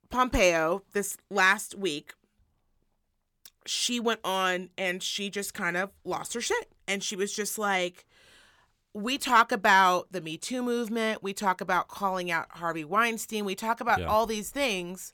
Pompeo, this last week, she went on and she just kind of lost her shit. And she was just like, We talk about the Me Too movement, we talk about calling out Harvey Weinstein, we talk about all these things,